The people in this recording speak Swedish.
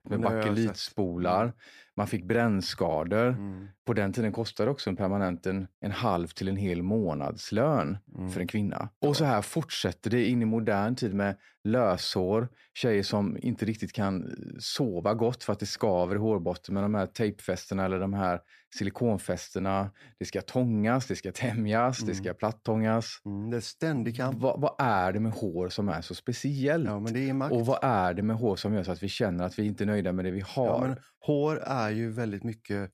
med det bakelitspolar. Man fick brännskador. Mm. På den tiden kostade också en permanent en, en halv till en hel månadslön mm. för en kvinna. Ja. Och så här fortsätter det in i modern tid med löshår, tjejer som inte riktigt kan sova gott för att det skaver i hårbotten med de här tejpfästena eller de här silikonfästena. Det ska tångas, det ska tämjas, mm. det ska plattångas. Mm, Va, vad är det med hår som är så speciellt? Ja, men det är Och vad är är det med hår som gör så att vi känner att vi inte är nöjda med det vi har? Ja, men, hår är ju väldigt mycket